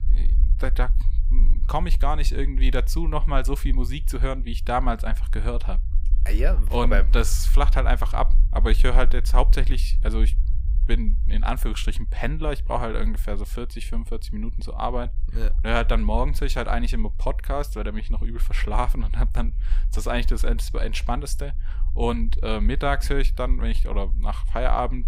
Da, da, da komme ich gar nicht irgendwie dazu, nochmal so viel Musik zu hören, wie ich damals einfach gehört habe. Ah, ja, Und aber... das flacht halt einfach ab, aber ich höre halt jetzt hauptsächlich, also ich bin in Anführungsstrichen Pendler. Ich brauche halt ungefähr so 40-45 Minuten zur Arbeit. Ja. Ja, dann morgens höre ich halt eigentlich immer Podcast, weil da mich noch übel verschlafen und hab dann das ist das eigentlich das entsp- entspannteste. Und äh, mittags höre ich dann, wenn ich oder nach Feierabend